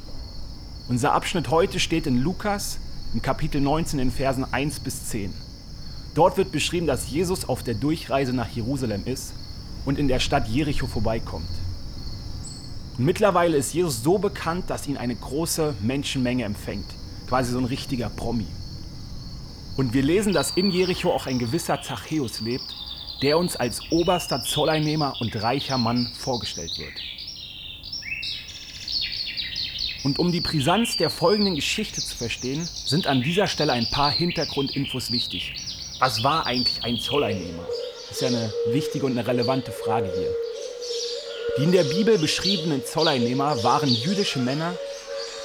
Unser Abschnitt heute steht in Lukas im Kapitel 19 in Versen 1 bis 10. Dort wird beschrieben, dass Jesus auf der Durchreise nach Jerusalem ist und in der Stadt Jericho vorbeikommt. Mittlerweile ist Jesus so bekannt, dass ihn eine große Menschenmenge empfängt, quasi so ein richtiger Promi. Und wir lesen, dass in Jericho auch ein gewisser Zachäus lebt, der uns als oberster Zolleinnehmer und reicher Mann vorgestellt wird. Und um die Brisanz der folgenden Geschichte zu verstehen, sind an dieser Stelle ein paar Hintergrundinfos wichtig. Was war eigentlich ein Zolleinnehmer? Das ist ja eine wichtige und eine relevante Frage hier. Die in der Bibel beschriebenen Zolleinnehmer waren jüdische Männer,